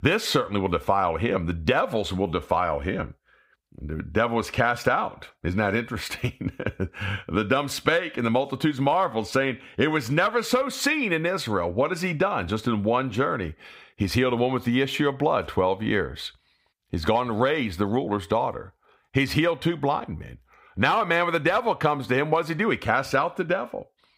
This certainly will defile him. The devils will defile him. The devil was cast out. Isn't that interesting? the dumb spake, and the multitudes marveled, saying, It was never so seen in Israel. What has he done just in one journey? He's healed a woman with the issue of blood 12 years. He's gone to raise the ruler's daughter. He's healed two blind men. Now, a man with a devil comes to him. What does he do? He casts out the devil.